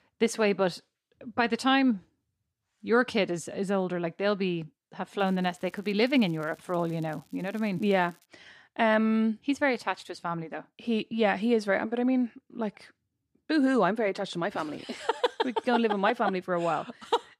this way, but by the time your kid is, is older, like they'll be have flown the nest. They could be living in Europe for all you know. You know what I mean? Yeah. Um He's very attached to his family, though. He, yeah, he is very. But I mean, like, boohoo, I'm very attached to my family. we can go and live with my family for a while.